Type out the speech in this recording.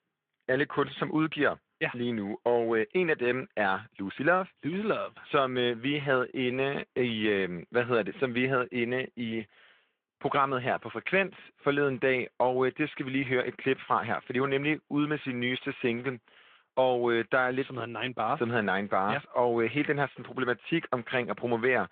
Alle kunder, som udgiver yeah. lige nu. Og øh, en af dem er Lucy Love. Love. Som, øh, vi havde inde i øh, hvad hedder det, Som vi havde inde i programmet her på frekvens forleden dag. Og øh, det skal vi lige høre et klip fra her, for fordi hun er nemlig ude med sin nyeste single og øh, der er lidt... Som hedder Nine Bars. Som hedder Nine Bars, ja. og øh, hele den her sådan, problematik omkring at promovere